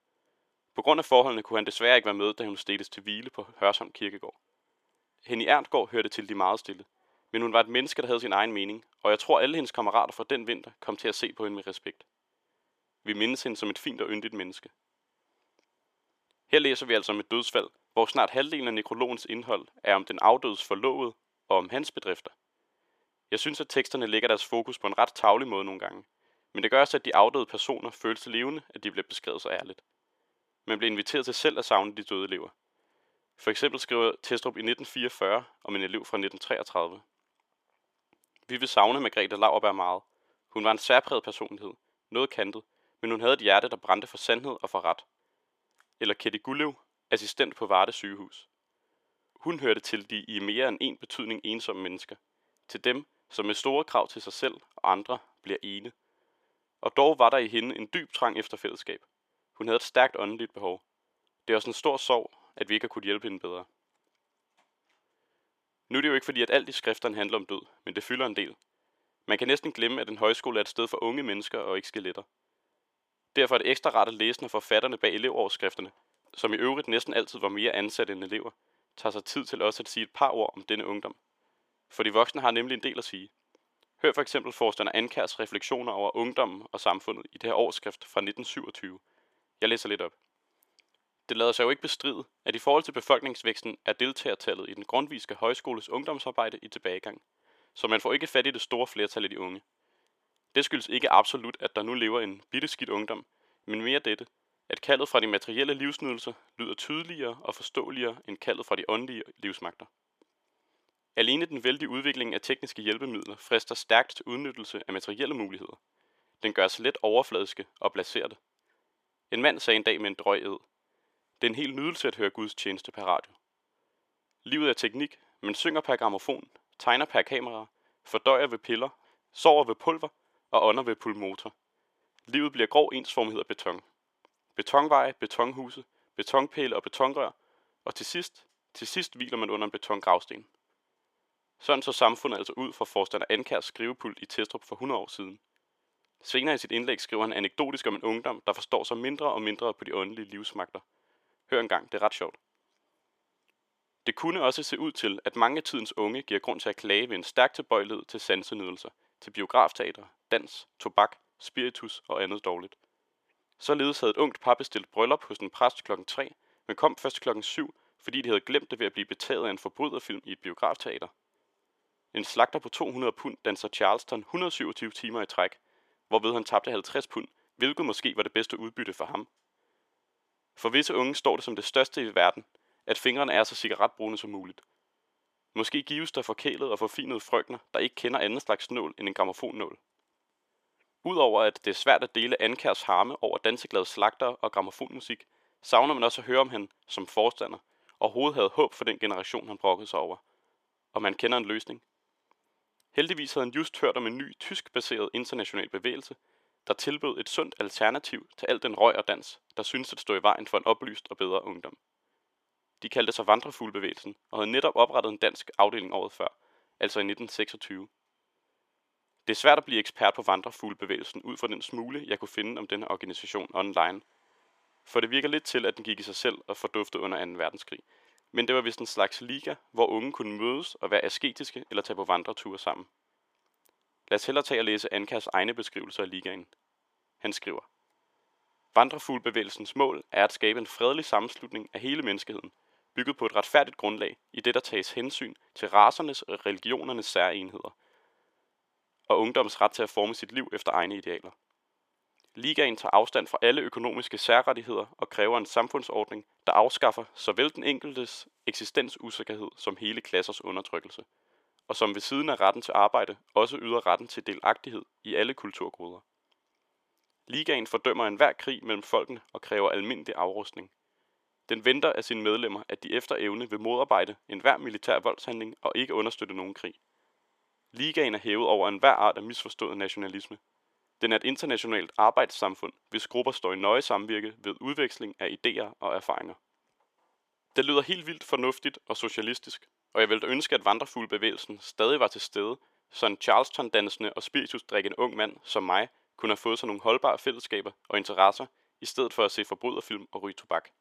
På grund af forholdene kunne han desværre ikke være med, da hun stedtes til hvile på Hørsholm Kirkegård. Henny Erntgaard hørte til de meget stille, men hun var et menneske, der havde sin egen mening, og jeg tror, alle hendes kammerater fra den vinter kom til at se på hende med respekt. Vi mindes hende som et fint og yndigt menneske. Her læser vi altså om et dødsfald, hvor snart halvdelen af nekrologens indhold er om den afdødes forlovet og om hans bedrifter. Jeg synes, at teksterne lægger deres fokus på en ret tavlig måde nogle gange, men det gør også, at de afdøde personer føles til levende, at de bliver beskrevet så ærligt. Man bliver inviteret til selv at savne de døde elever. For eksempel skriver Testrup i 1944 om en elev fra 1933. Vi vil savne Margrethe Lauerberg meget. Hun var en særpræget personlighed, noget kantet, men hun havde et hjerte, der brændte for sandhed og for ret. Eller Kette Gullev assistent på varde sygehus. Hun hørte til de i mere end en betydning ensomme mennesker. Til dem, som med store krav til sig selv og andre bliver ene. Og dog var der i hende en dyb trang efter fællesskab. Hun havde et stærkt åndeligt behov. Det er også en stor sorg, at vi ikke har kunnet hjælpe hende bedre. Nu er det jo ikke fordi, at alt i skrifterne handler om død, men det fylder en del. Man kan næsten glemme, at en højskole er et sted for unge mennesker og ikke skeletter. Derfor er det ekstra rettet at læse, forfatterne bag elevårsskrifterne som i øvrigt næsten altid var mere ansat end elever, tager sig tid til også at sige et par ord om denne ungdom. For de voksne har nemlig en del at sige. Hør for eksempel forstander Ankærs refleksioner over ungdommen og samfundet i det her årskrift fra 1927. Jeg læser lidt op. Det lader sig jo ikke bestride, at i forhold til befolkningsvæksten er deltagertallet i den grundviske højskoles ungdomsarbejde i tilbagegang, så man får ikke fat i det store flertal af de unge. Det skyldes ikke absolut, at der nu lever en bitteskidt ungdom, men mere dette, at kaldet fra de materielle livsnydelser lyder tydeligere og forståeligere end kaldet fra de åndelige livsmagter. Alene den vældige udvikling af tekniske hjælpemidler frister stærkt til udnyttelse af materielle muligheder. Den gør os let overfladiske og placerte. En mand sagde en dag med en drøg edd. Det er en helt nydelse at høre Guds tjeneste per radio. Livet er teknik, men synger per gramofon, tegner per kamera, fordøjer ved piller, sover ved pulver og ånder ved pulmotor. Livet bliver grov ensformighed af beton betonveje, betonhuse, betonpæle og betongrør, og til sidst, til sidst hviler man under en betong Sådan så samfundet altså ud fra forstander Anker's skrivepult i Testrup for 100 år siden. Senere i sit indlæg skriver han anekdotisk om en ungdom, der forstår sig mindre og mindre på de åndelige livsmagter. Hør en gang, det er ret sjovt. Det kunne også se ud til, at mange tidens unge giver grund til at klage ved en stærk tilbøjelighed til sansenydelser, til biografteater, dans, tobak, spiritus og andet dårligt. Således havde et ungt par bestilt bryllup hos en præst kl. 3, men kom først kl. 7, fordi de havde glemt det ved at blive betaget af en forbryderfilm i et biografteater. En slagter på 200 pund danser Charleston 127 timer i træk, hvorved han tabte 50 pund, hvilket måske var det bedste udbytte for ham. For visse unge står det som det største i verden, at fingrene er så cigaretbrune som muligt. Måske gives der forkælet og forfinet frøkner, der ikke kender anden slags nål end en gramofonnål. Udover at det er svært at dele Ankers harme over danseglade slagter og gramofonmusik, savner man også at høre om han, som forstander, og hovedet havde håb for den generation, han brokkede sig over. Og man kender en løsning. Heldigvis havde han just hørt om en ny tysk-baseret international bevægelse, der tilbød et sundt alternativ til alt den røg og dans, der syntes at stå i vejen for en oplyst og bedre ungdom. De kaldte sig Vandrefuglbevægelsen, og havde netop oprettet en dansk afdeling året før, altså i 1926. Det er svært at blive ekspert på vandrefuglebevægelsen ud fra den smule, jeg kunne finde om denne organisation online. For det virker lidt til, at den gik i sig selv og forduftet under 2. verdenskrig. Men det var vist en slags liga, hvor unge kunne mødes og være asketiske eller tage på vandreture sammen. Lad os hellere tage og læse Ankars egne beskrivelser af ligaen. Han skriver, Vandrefuglebevægelsens mål er at skabe en fredelig sammenslutning af hele menneskeheden, bygget på et retfærdigt grundlag i det, der tages hensyn til rasernes og religionernes særenheder og ungdomsret til at forme sit liv efter egne idealer. Ligaen tager afstand fra alle økonomiske særrettigheder og kræver en samfundsordning, der afskaffer såvel den enkeltes eksistensusikkerhed som hele klassers undertrykkelse, og som ved siden af retten til arbejde også yder retten til delagtighed i alle kulturgruder. Ligaen fordømmer enhver krig mellem folken og kræver almindelig afrustning. Den venter af sine medlemmer, at de efter evne vil modarbejde enhver militær voldshandling og ikke understøtte nogen krig. Ligaen er hævet over en hver art af misforstået nationalisme. Den er et internationalt arbejdssamfund, hvis grupper står i nøje samvirke ved udveksling af idéer og erfaringer. Det lyder helt vildt fornuftigt og socialistisk, og jeg ville ønske, at vandrefuglebevægelsen stadig var til stede, så en Charleston-dansende og spiritusdrikkende ung mand som mig kunne have fået sig nogle holdbare fællesskaber og interesser, i stedet for at se forbryderfilm og ryge tobak.